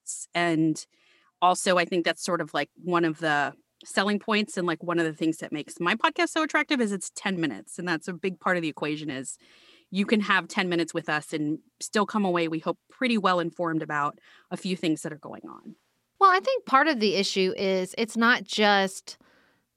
and also i think that's sort of like one of the selling points and like one of the things that makes my podcast so attractive is it's 10 minutes and that's a big part of the equation is you can have 10 minutes with us and still come away we hope pretty well informed about a few things that are going on. Well, I think part of the issue is it's not just